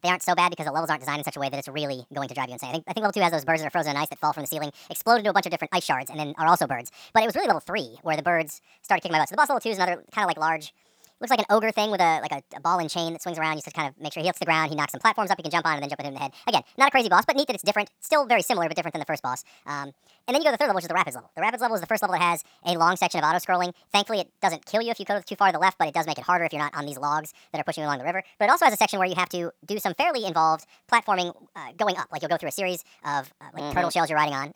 They aren't so bad because the levels aren't designed in such a way that it's really going to drive you insane. I think I think level two has those birds that are frozen in ice that fall from the ceiling, explode into a bunch of different ice shards, and then are also birds. But it was really level three where the birds started kicking my butt. So the boss level two is another kind of like large. Looks like an ogre thing with a like a, a ball and chain that swings around. You just sort of kind of make sure he hits the ground. He knocks some platforms up. You can jump on and then jump with him in the head. Again, not a crazy boss, but neat that it's different. Still very similar, but different than the first boss. Um, and then you go to the third level, which is the Rapids level. The Rapids level is the first level that has a long section of auto scrolling. Thankfully, it doesn't kill you if you go too far to the left, but it does make it harder if you're not on these logs that are pushing you along the river. But it also has a section where you have to do some fairly involved. Platforming uh, going up. Like you'll go through a series of uh, like mm-hmm. turtle shells you're riding on,